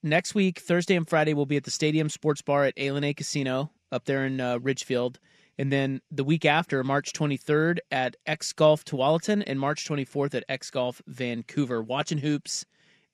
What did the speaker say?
next week, Thursday and Friday. We'll be at the Stadium Sports Bar at A Lene Casino up there in uh, Ridgefield. And then the week after, March 23rd at X Golf Tualatin and March 24th at X Golf Vancouver, watching hoops.